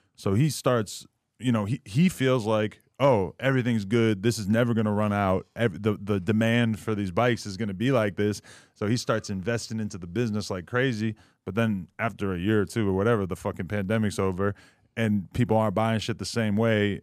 So he starts, you know, he, he feels like. Oh, everything's good. This is never gonna run out. Every the, the demand for these bikes is gonna be like this. So he starts investing into the business like crazy. But then after a year or two or whatever, the fucking pandemic's over and people aren't buying shit the same way